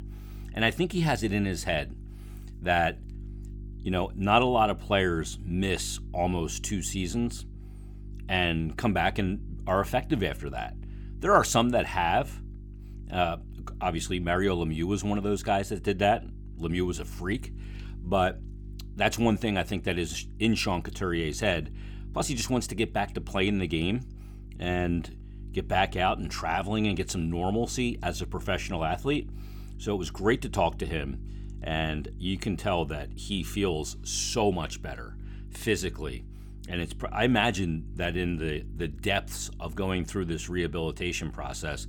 And I think he has it in his head that, you know, not a lot of players miss almost two seasons and come back and are effective after that. There are some that have. Uh, obviously, Mario Lemieux was one of those guys that did that. Lemieux was a freak. But that's one thing I think that is in Sean Couturier's head. Plus, he just wants to get back to playing the game and get back out and traveling and get some normalcy as a professional athlete. So, it was great to talk to him. And you can tell that he feels so much better physically. And it's, I imagine that in the, the depths of going through this rehabilitation process,